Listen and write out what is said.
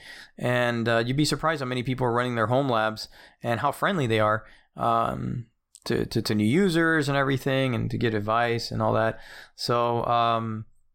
And, uh, you'd be surprised how many people are running their home labs and how friendly they are, um, to, to, to new users and everything and to get advice and all that. So, um,